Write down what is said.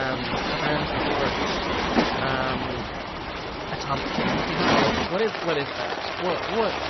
transport um atomic kitten came up. What is what is that? What what